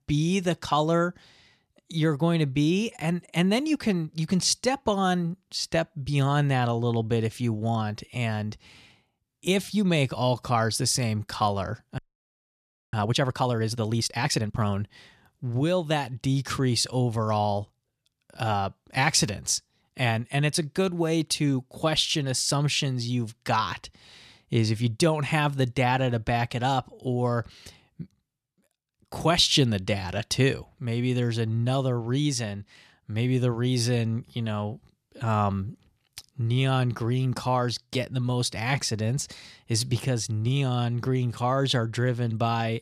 be the color you're going to be? And and then you can you can step on step beyond that a little bit if you want and if you make all cars the same color uh, whichever color is the least accident prone will that decrease overall uh, accidents and and it's a good way to question assumptions you've got is if you don't have the data to back it up or question the data too maybe there's another reason maybe the reason you know um, neon green cars get the most accidents is because neon green cars are driven by